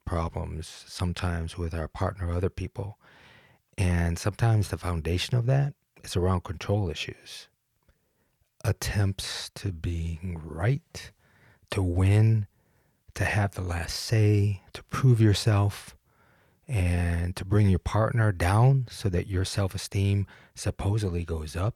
problems sometimes with our partner or other people and sometimes the foundation of that is around control issues. Attempts to being right, to win, to have the last say, to prove yourself. And to bring your partner down so that your self-esteem supposedly goes up.